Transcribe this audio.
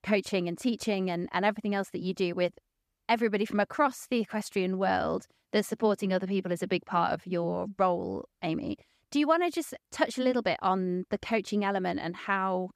coaching and teaching and, and everything else that you do with everybody from across the equestrian world, that supporting other people is a big part of your role, Amy. Do you want to just touch a little bit on the coaching element and how?